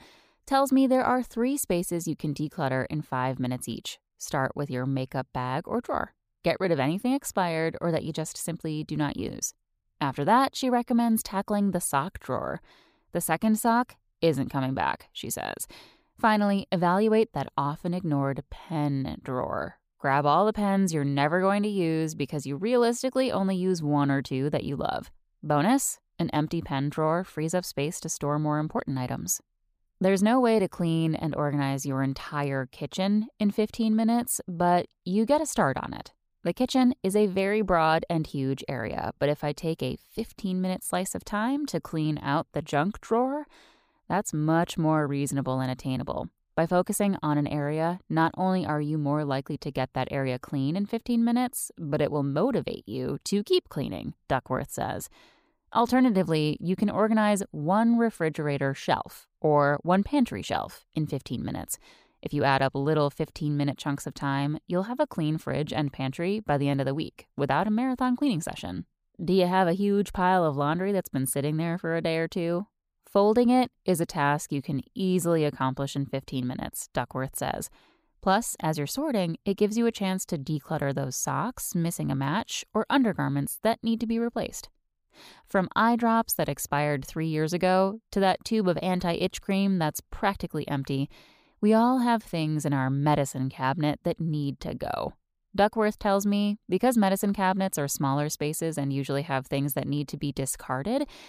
tells me there are three spaces you can declutter in five minutes each. Start with your makeup bag or drawer, get rid of anything expired or that you just simply do not use. After that, she recommends tackling the sock drawer. The second sock isn't coming back, she says. Finally, evaluate that often ignored pen drawer. Grab all the pens you're never going to use because you realistically only use one or two that you love. Bonus an empty pen drawer frees up space to store more important items. There's no way to clean and organize your entire kitchen in 15 minutes, but you get a start on it. The kitchen is a very broad and huge area, but if I take a 15 minute slice of time to clean out the junk drawer, that's much more reasonable and attainable. By focusing on an area, not only are you more likely to get that area clean in 15 minutes, but it will motivate you to keep cleaning, Duckworth says. Alternatively, you can organize one refrigerator shelf or one pantry shelf in 15 minutes. If you add up little 15 minute chunks of time, you'll have a clean fridge and pantry by the end of the week without a marathon cleaning session. Do you have a huge pile of laundry that's been sitting there for a day or two? Folding it is a task you can easily accomplish in 15 minutes, Duckworth says. Plus, as you're sorting, it gives you a chance to declutter those socks missing a match or undergarments that need to be replaced. From eye drops that expired three years ago to that tube of anti itch cream that's practically empty, we all have things in our medicine cabinet that need to go. Duckworth tells me because medicine cabinets are smaller spaces and usually have things that need to be discarded,